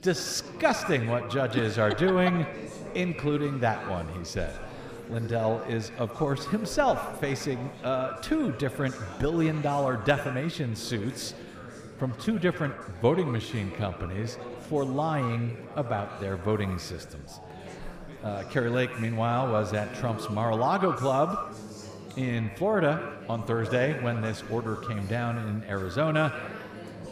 disgusting what judges are doing including that one he said Lindell is, of course, himself facing uh, two different billion dollar defamation suits from two different voting machine companies for lying about their voting systems. Uh, Carrie Lake, meanwhile, was at Trump's Mar-a-Lago Club in Florida on Thursday when this order came down in Arizona.